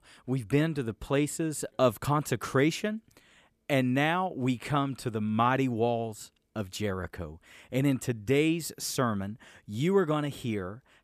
We've been to the places of consecration. And now we come to the mighty walls of Jericho. And in today's sermon, you are going to hear